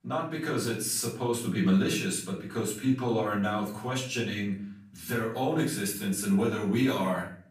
not because it's supposed to be malicious but because people are now questioning their own existence and whether we are